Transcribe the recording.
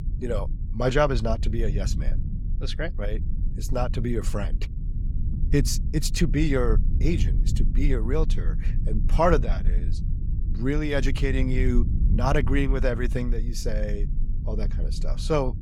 you know, my job is not to be a yes man. That's great, right? It's not to be your friend. It's it's to be your agent. It's to be your realtor, and part of that is really educating you, not agreeing with everything that you say, all that kind of stuff. So,